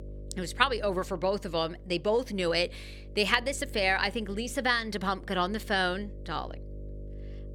it was probably over for both of them. They both knew it. They had this affair. I think Lisa Van de Pump got on the phone, darling.